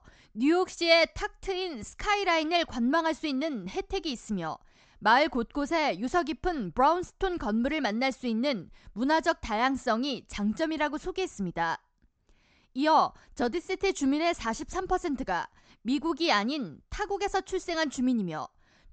뉴욕시의 탁트인 스카이라인을 관망할 수 있는 혜택이 있으며 마을 곳곳에 유서 깊은 브라운스톤 건물을 만날 수 있는 문화적 다양성이 장점이라고 소개했습니다. 이어 저디세트 주민의 43%가 미국이 아닌 타국에서 출생한 주민이며